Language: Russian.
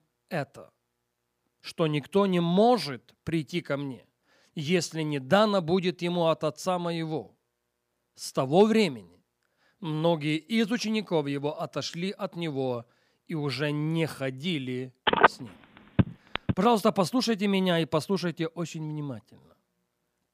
это, что никто не может прийти ко мне, если не дано будет ему от Отца Моего. С того времени многие из учеников Его отошли от Него и уже не ходили с Ним. Пожалуйста, послушайте меня и послушайте очень внимательно.